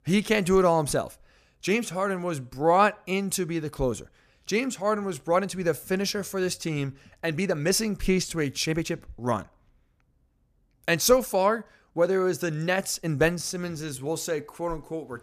He can't do it all himself. James Harden was brought in to be the closer, James Harden was brought in to be the finisher for this team and be the missing piece to a championship run. And so far, whether it was the Nets and Ben Simmons's, we'll say "quote unquote"